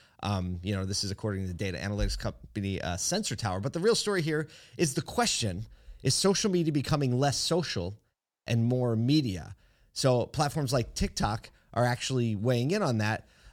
you know, this is according to the data analytics company, uh, Sensor Tower. But the real story here is the question is social media becoming less social and more media? So, platforms like TikTok are actually weighing in on that.